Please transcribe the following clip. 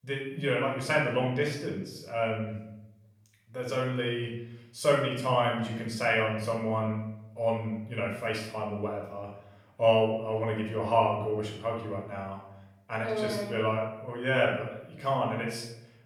the, you know, like you're saying, the long distance, um, there's only so many times you can say on someone on, you know, FaceTime or whatever, oh, I want to give you a hug or wish I hug you right now. And it's okay. just be like, oh, yeah, but you can't. And it's,